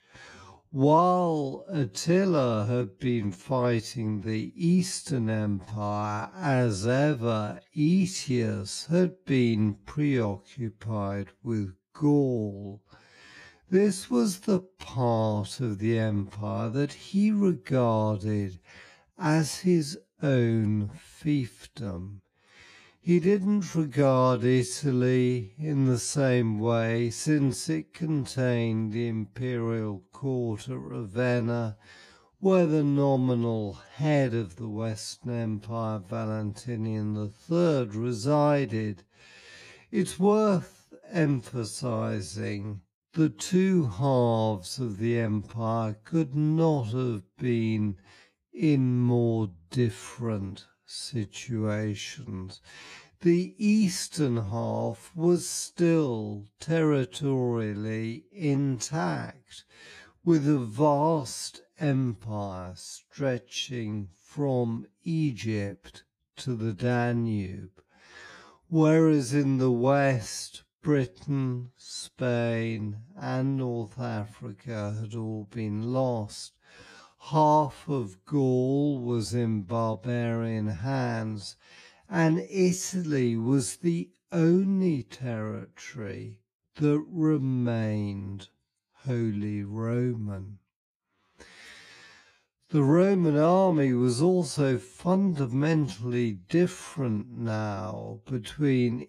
While Attila had been fighting the Eastern Empire, as ever, Aetius had been preoccupied with Gaul. This was the part of the Empire that he regarded as his own fiefdom. He didn't regard Italy in the same way, since it contained the imperial court at Ravenna, where the nominal head of the Western Empire, Valentinian III, resided. It's worth emphasising the two halves of the Empire could not have been. In more different situations. The eastern half was still territorially intact, with a vast empire stretching from Egypt to the Danube. Whereas in the west, Britain, Spain, and North Africa had all been lost, half of Gaul was in barbarian hands, and Italy was the only territory that remained Holy Roman. The Roman army was also fundamentally different now between